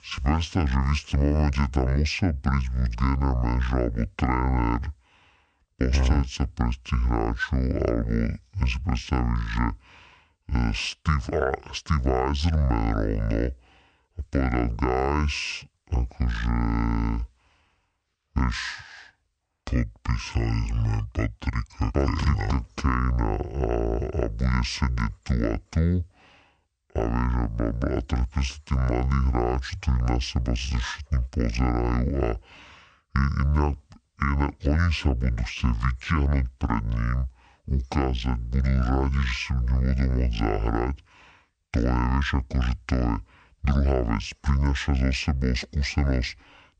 si predstav, že vy v tom momente tam musel prísť buď general manager alebo tréner, postaviť hm. sa pre tých hráčov, alebo si predstaviť, že Steve, Steve Eiserman rovno a povedal, guys, akože, vieš, Podpísali sme Patrika, Patrika Kejna. Patrika a, a, bude sedieť tu a tu a vieš, a, blablabla. a teraz sa tým mladí hráči, ktorí na seba sa všetkým pozerajú a inak, oni sa budú chcieť vytiahnuť pred ním, ukázať, budú radi, že si budú nebudú môcť zahrať. To je, vieš, akože to je druhá vec. Prinaša zo so sebou skúsenosť